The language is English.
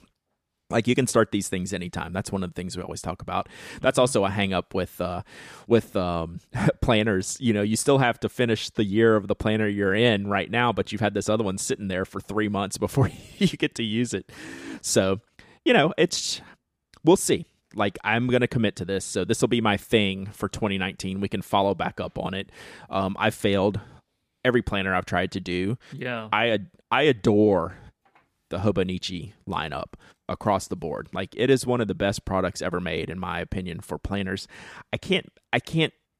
Like, you can start these things anytime. That's one of the things we always talk about. That's also a hang-up with, uh, with um, planners. You know, you still have to finish the year of the planner you're in right now, but you've had this other one sitting there for three months before you get to use it. So, you know, it's... We'll see. Like, I'm going to commit to this. So, this will be my thing for 2019. We can follow back up on it. Um, I've failed every planner I've tried to do. Yeah. I I adore the Hobonichi lineup across the board. Like it is one of the best products ever made in my opinion for planners. I can't I can't